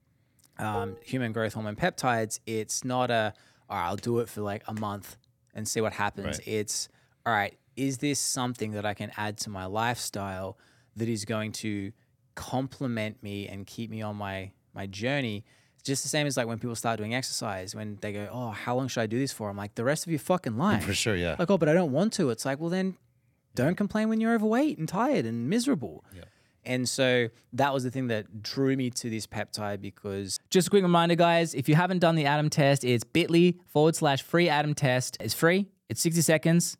human growth hormone peptides, it's not a, all right, I'll do it for like a month and see what happens. Right. It's all right. Is this something that I can add to my lifestyle that is going to complement me and keep me on my my journey? Just the same as like when people start doing exercise, when they go, Oh, how long should I do this for? I'm like, the rest of your fucking life. For sure, yeah. Like, oh, but I don't want to. It's like, well then don't yeah. complain when you're overweight and tired and miserable. Yeah. And so that was the thing that drew me to this peptide because just a quick reminder, guys, if you haven't done the atom test, it's bit.ly forward slash free atom test. It's free. It's 60 seconds.